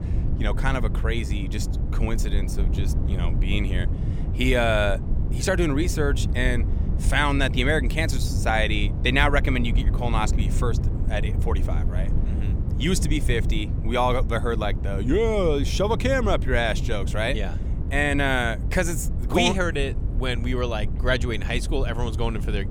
you know kind of a crazy, just coincidence of just you know being here. He uh, he started doing research and found that the American Cancer Society they now recommend you get your colonoscopy first at forty five. Right. Mm-hmm. Used to be fifty. We all heard like the yeah shove a camera up your ass jokes, right? Yeah. And because uh, it's, cool. we heard it when we were like graduating high school. Everyone was going in for their